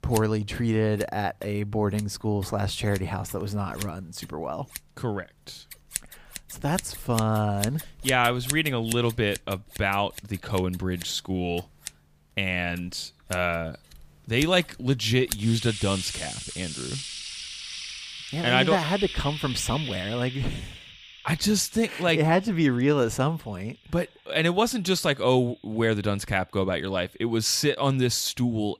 poorly treated at a boarding school slash charity house that was not run super well correct so that's fun yeah i was reading a little bit about the cohen bridge school and uh they like legit used a dunce cap andrew yeah maybe and I don't... that had to come from somewhere like i just think like it had to be real at some point but and it wasn't just like oh wear the dunce cap go about your life it was sit on this stool